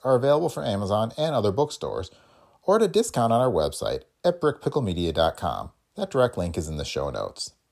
are available for Amazon and other bookstores or at a discount on our website at brickpicklemedia.com. That direct link is in the show notes.